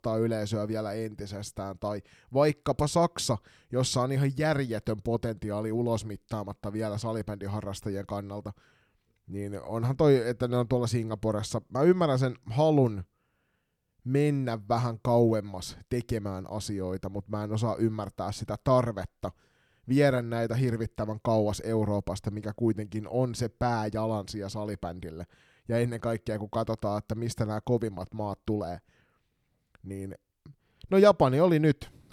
yleisöä vielä entisestään, tai vaikkapa Saksa, jossa on ihan järjetön potentiaali ulosmittaamatta vielä salibändiharrastajien kannalta, niin onhan toi, että ne on tuolla Singaporessa. Mä ymmärrän sen halun mennä vähän kauemmas tekemään asioita, mutta mä en osaa ymmärtää sitä tarvetta viedä näitä hirvittävän kauas Euroopasta, mikä kuitenkin on se pääjalansia salibändille, ja ennen kaikkea kun katsotaan, että mistä nämä kovimmat maat tulee, niin no Japani oli nyt,